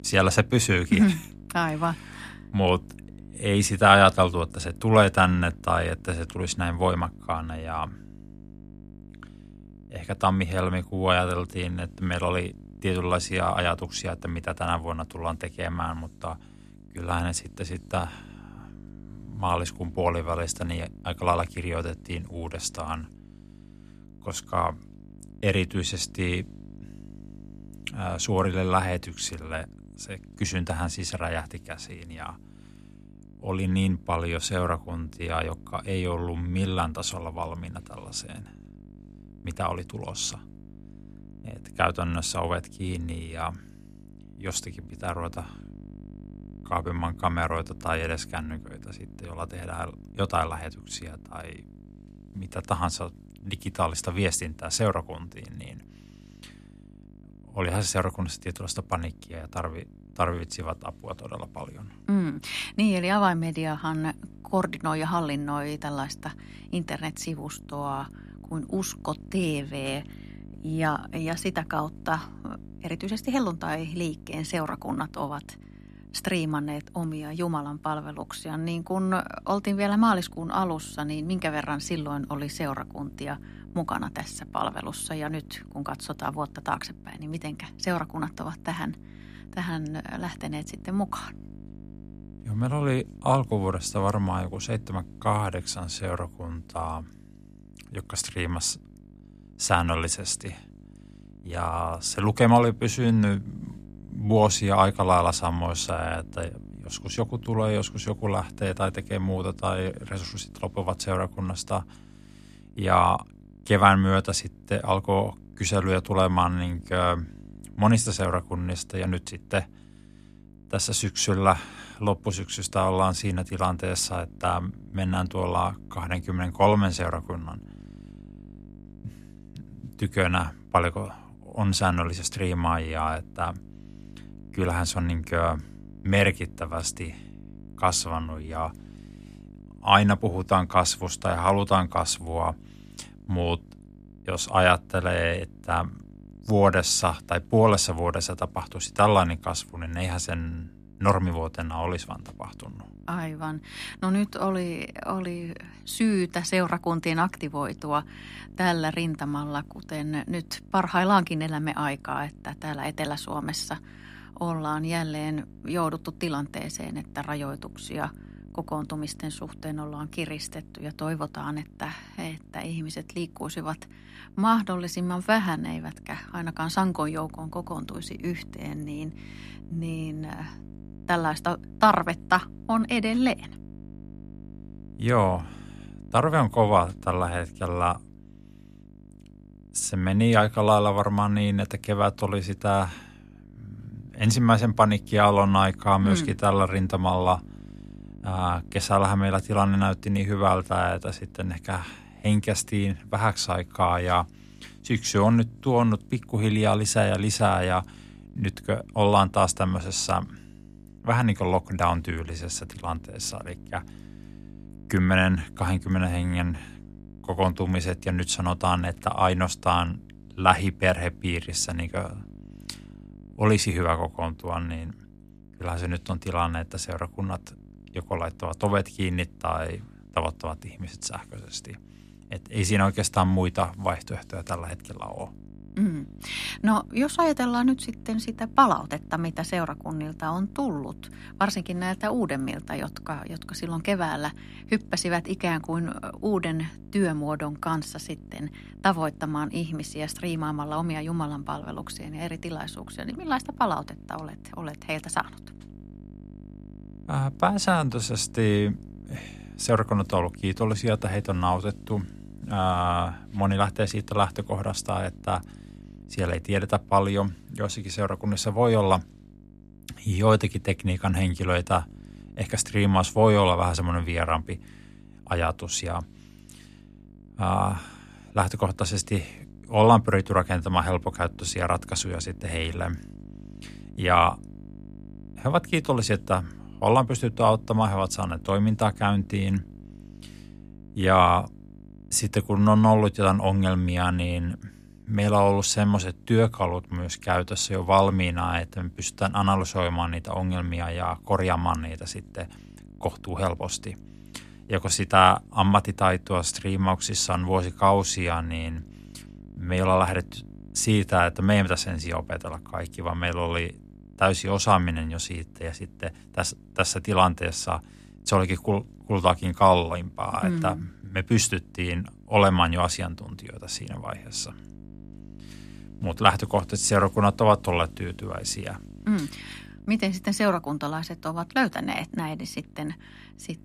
siellä se pysyykin. Mm, aivan. Mutta ei sitä ajateltu, että se tulee tänne tai että se tulisi näin voimakkaana ja ehkä tammi-helmikuun ajateltiin, että meillä oli tietynlaisia ajatuksia, että mitä tänä vuonna tullaan tekemään, mutta kyllähän ne sitten, sitten maaliskuun puolivälistä niin aika lailla kirjoitettiin uudestaan, koska erityisesti suorille lähetyksille se kysyntähän siis räjähti käsiin ja oli niin paljon seurakuntia, jotka ei ollut millään tasolla valmiina tällaiseen, mitä oli tulossa. Et käytännössä ovet kiinni ja jostakin pitää ruveta kaapimaan kameroita tai edes kännyköitä, joilla tehdään jotain lähetyksiä tai mitä tahansa digitaalista viestintää seurakuntiin, niin olihan se seurakunnassa tietynlaista panikkia ja tarvitsivat apua todella paljon. Hmm. Niin, eli avainmediahan koordinoi ja hallinnoi tällaista internetsivustoa kuin Usko TV ja, ja sitä kautta erityisesti tai liikkeen seurakunnat ovat striimanneet omia Jumalan palveluksia. Niin kun oltiin vielä maaliskuun alussa, niin minkä verran silloin oli seurakuntia mukana tässä palvelussa ja nyt kun katsotaan vuotta taaksepäin, niin miten seurakunnat ovat tähän, tähän lähteneet sitten mukaan? Joo, meillä oli alkuvuodesta varmaan joku 7 seurakuntaa, jotka striimasi säännöllisesti. Ja se lukema oli pysynyt vuosia aika lailla samoissa, että joskus joku tulee, joskus joku lähtee tai tekee muuta tai resurssit lopuvat seurakunnasta. Ja kevään myötä sitten alkoi kyselyjä tulemaan niin monista seurakunnista ja nyt sitten tässä syksyllä, loppusyksystä ollaan siinä tilanteessa, että mennään tuolla 23 seurakunnan tykönä, paljonko on säännöllisiä striimaajia, että kyllähän se on niin kuin merkittävästi kasvanut ja aina puhutaan kasvusta ja halutaan kasvua, mutta jos ajattelee, että vuodessa tai puolessa vuodessa tapahtuisi tällainen kasvu, niin eihän sen normivuotena olisi vaan tapahtunut. Aivan. No nyt oli, oli syytä seurakuntiin aktivoitua tällä rintamalla, kuten nyt parhaillaankin elämme aikaa, että täällä Etelä-Suomessa ollaan jälleen jouduttu tilanteeseen, että rajoituksia – kokoontumisten suhteen ollaan kiristetty ja toivotaan, että, että ihmiset liikkuisivat mahdollisimman vähän, eivätkä ainakaan sankon joukoon kokoontuisi yhteen, niin, niin tällaista tarvetta on edelleen. Joo, tarve on kova tällä hetkellä. Se meni aika lailla varmaan niin, että kevät oli sitä ensimmäisen panikkialon aikaa myöskin hmm. tällä rintamalla – Kesällähän meillä tilanne näytti niin hyvältä, että sitten ehkä henkästiin vähäksi aikaa ja syksy on nyt tuonut pikkuhiljaa lisää ja lisää ja nyt ollaan taas tämmöisessä vähän niin kuin lockdown-tyylisessä tilanteessa, eli 10-20 hengen kokoontumiset ja nyt sanotaan, että ainoastaan lähiperhepiirissä niin olisi hyvä kokoontua, niin kyllähän se nyt on tilanne, että seurakunnat Joko laittavat ovet kiinni tai tavoittavat ihmiset sähköisesti. Et ei siinä oikeastaan muita vaihtoehtoja tällä hetkellä ole. Mm. No jos ajatellaan nyt sitten sitä palautetta, mitä seurakunnilta on tullut, varsinkin näiltä uudemmilta, jotka, jotka silloin keväällä hyppäsivät ikään kuin uuden työmuodon kanssa sitten tavoittamaan ihmisiä striimaamalla omia Jumalan palveluksia ja eri tilaisuuksia, niin millaista palautetta olet, olet heiltä saanut? Pääsääntöisesti seurakunnat ovat olleet kiitollisia, että heitä on nautettu. Moni lähtee siitä lähtökohdasta, että siellä ei tiedetä paljon. Joissakin seurakunnissa voi olla joitakin tekniikan henkilöitä. Ehkä striimaus voi olla vähän semmoinen vieraampi ajatus. Ja lähtökohtaisesti ollaan pyritty rakentamaan helpokäyttöisiä ratkaisuja sitten heille. Ja he ovat kiitollisia, että ollaan pystytty auttamaan, he ovat saaneet toimintaa käyntiin. Ja sitten kun on ollut jotain ongelmia, niin meillä on ollut semmoiset työkalut myös käytössä jo valmiina, että me pystytään analysoimaan niitä ongelmia ja korjaamaan niitä sitten kohtuu helposti. Ja kun sitä ammattitaitoa striimauksissa on vuosikausia, niin meillä on lähdetty siitä, että me ei pitäisi ensin opetella kaikki, vaan meillä oli täysi osaaminen jo siitä ja sitten tässä, tilanteessa se olikin kultaakin kalloimpaa, mm. että me pystyttiin olemaan jo asiantuntijoita siinä vaiheessa. Mutta lähtökohtaiset seurakunnat ovat olleet tyytyväisiä. Mm. Miten sitten seurakuntalaiset ovat löytäneet näiden, sitten,